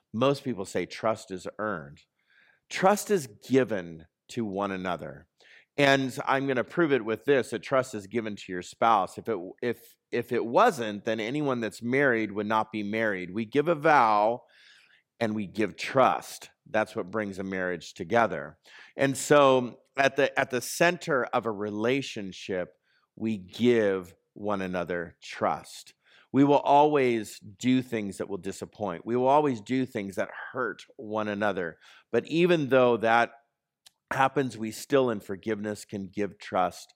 most people say trust is earned. Trust is given to one another. And I'm gonna prove it with this: that trust is given to your spouse. If it if if it wasn't, then anyone that's married would not be married. We give a vow and we give trust. That's what brings a marriage together. And so at the at the center of a relationship, we give one another trust. We will always do things that will disappoint. We will always do things that hurt one another. But even though that Happens, we still in forgiveness can give trust